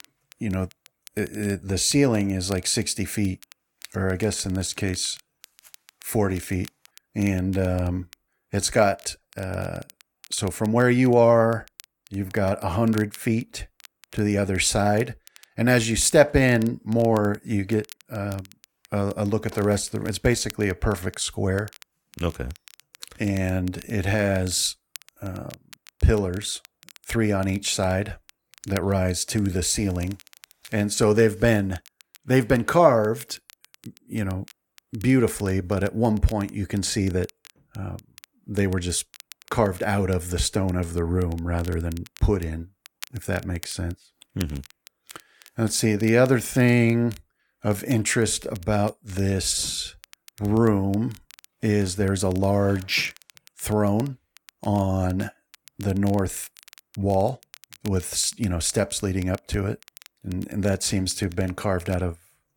um you know it, it, the ceiling is like sixty feet or i guess in this case forty feet, and um it's got uh so from where you are, you've got a hundred feet to the other side, and as you step in more you get uh, a, a look at the rest of the it's basically a perfect square, okay. And it has uh, pillars, three on each side that rise to the ceiling. And so they've been they've been carved, you know, beautifully, but at one point you can see that uh, they were just carved out of the stone of the room rather than put in, if that makes sense. Mm-hmm. Let's see. The other thing of interest about this room, is there's a large throne on the north wall with, you know, steps leading up to it. And, and that seems to have been carved out of